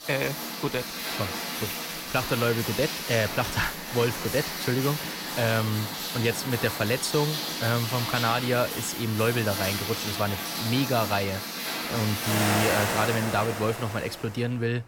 äh, Godet. Schon. Gut, plachter leubel Godet, äh, plachter wolf Godett, Entschuldigung. Ähm, und jetzt mit der Verletzung ähm, vom Kanadier ist eben Leubel da reingerutscht. Das war eine mega Reihe. Und die, äh, gerade wenn David Wolf nochmal explodieren will,